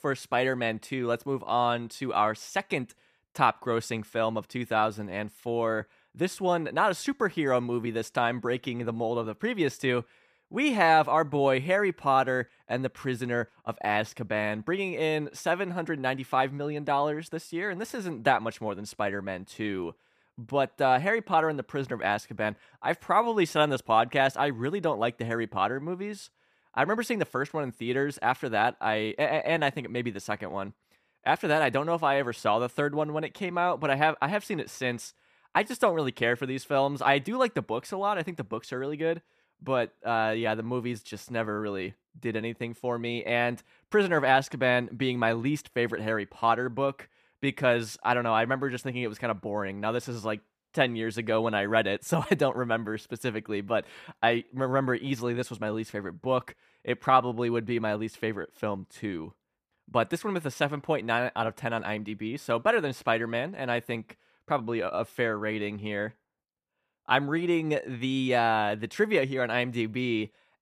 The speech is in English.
Spider-Man 2. Let's move on to our second top grossing film of 2004 this one not a superhero movie this time breaking the mold of the previous two we have our boy harry potter and the prisoner of azkaban bringing in $795 million this year and this isn't that much more than spider-man 2 but uh, harry potter and the prisoner of azkaban i've probably said on this podcast i really don't like the harry potter movies i remember seeing the first one in theaters after that I, and i think it may be the second one after that i don't know if i ever saw the third one when it came out but i have, I have seen it since I just don't really care for these films. I do like the books a lot. I think the books are really good. But uh, yeah, the movies just never really did anything for me. And Prisoner of Azkaban being my least favorite Harry Potter book, because I don't know, I remember just thinking it was kind of boring. Now, this is like 10 years ago when I read it, so I don't remember specifically, but I remember easily this was my least favorite book. It probably would be my least favorite film too. But this one with a 7.9 out of 10 on IMDb, so better than Spider Man. And I think. Probably a fair rating here. I'm reading the uh, the trivia here on IMDb,